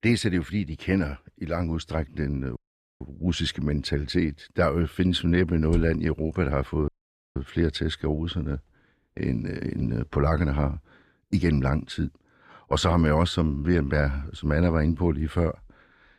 Det er det jo, fordi de kender i lang udstrækning den russiske mentalitet. Der findes jo næppe noget land i Europa, der har fået flere tæsk af russerne, end, end polakkerne har igennem lang tid. Og så har man jo også, som, som Anna var inde på lige før,